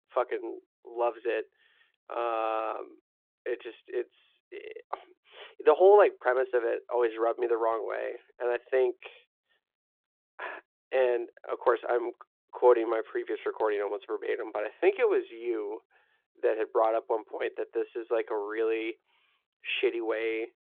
fucking loves it. Um it just it's it, the whole like premise of it always rubbed me the wrong way and i think and of course i'm quoting my previous recording almost verbatim but i think it was you that had brought up one point that this is like a really shitty way